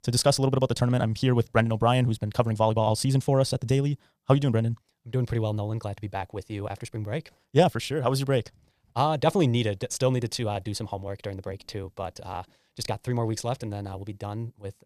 to discuss a little bit about the tournament, I'm here with Brendan O'Brien, who's been covering volleyball all season for us at the Daily. How are you doing, Brendan? I'm doing pretty well, Nolan. Glad to be back with you after spring break. Yeah, for sure. How was your break? Uh definitely needed. D- still needed to uh, do some homework during the break too. But uh just got three more weeks left, and then uh, we'll be done with.